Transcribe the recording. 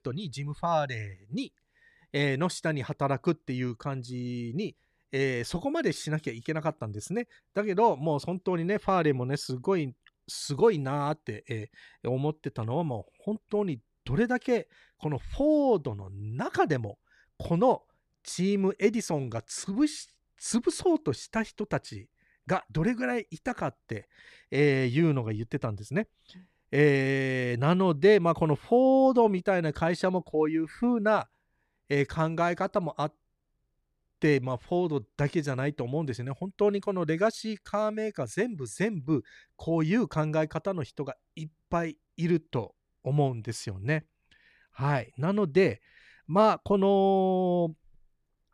トにジム・ファーレーの下に働くっていう感じに、そこまでしなきゃいけなかったんですね。だけど、もう本当にね、ファーレもね、すごい、すごいなーって思ってたのは、もう本当にどれだけこのフォードの中でも、このチームエディソンが潰,し潰そうとした人たち。がどれぐらいいたかっていうのが言ってたんですね。うんえー、なので、まあ、このフォードみたいな会社もこういうふうな考え方もあって、まあ、フォードだけじゃないと思うんですよね。本当にこのレガシーカーメーカー全部全部こういう考え方の人がいっぱいいると思うんですよね。はい。なので、まあ、この